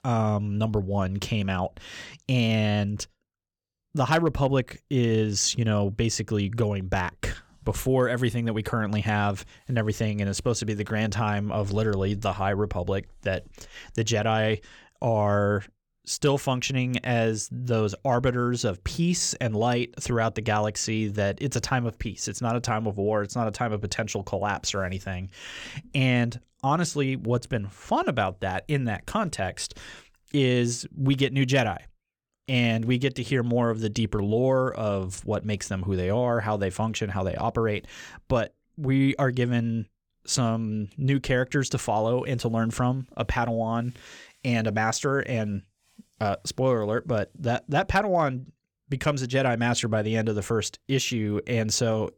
um, number one came out, and the high republic is you know basically going back before everything that we currently have and everything and it's supposed to be the grand time of literally the high republic that the jedi are still functioning as those arbiters of peace and light throughout the galaxy that it's a time of peace it's not a time of war it's not a time of potential collapse or anything and honestly what's been fun about that in that context is we get new jedi and we get to hear more of the deeper lore of what makes them who they are, how they function, how they operate. But we are given some new characters to follow and to learn from a Padawan and a Master. And uh, spoiler alert, but that, that Padawan becomes a Jedi Master by the end of the first issue. And so,